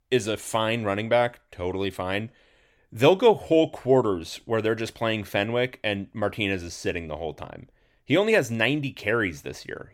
is a fine running back, totally fine. They'll go whole quarters where they're just playing Fenwick and Martinez is sitting the whole time. He only has 90 carries this year,